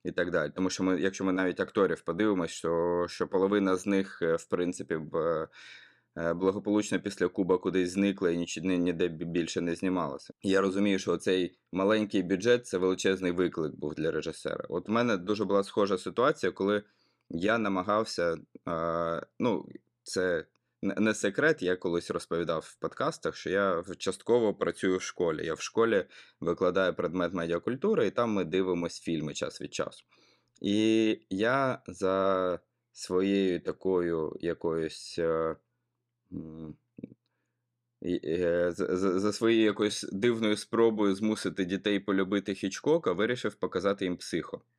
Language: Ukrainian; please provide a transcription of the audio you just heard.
і так далі. Тому що ми, якщо ми навіть акторів подивимось, що половина з них в принципі б, Благополучно після Куба кудись зникли і ніч ні, ніде більше не знімалося. Я розумію, що цей маленький бюджет це величезний виклик був для режисера. От у мене дуже була схожа ситуація, коли я намагався, е, ну, це не секрет, я колись розповідав в подкастах, що я частково працюю в школі. Я в школі викладаю предмет медіакультури, і там ми дивимося фільми час від часу. І я за своєю такою якоюсь. Е, за, за, за своєю якоюсь дивною спробою змусити дітей полюбити Хічкока, вирішив показати їм психо.